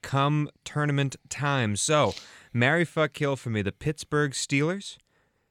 come tournament time. So, marry-fuck-kill for me, the Pittsburgh Steelers,